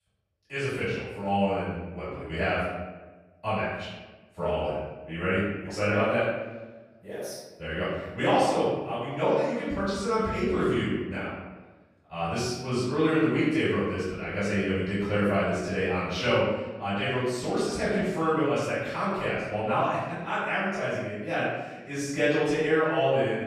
is official for All In Wembley. We have a match for All In. Are you ready? Excited right. about that? Yes. There you go. We also—we uh, know that you can purchase it on pay-per-view now. Uh, this was earlier in the week. Dave wrote this, but I guess AEW did clarify this today on the show. Uh, Dave wrote, "Sources have confirmed to us that Comcast, while now not advertising it yet, is scheduled to air All In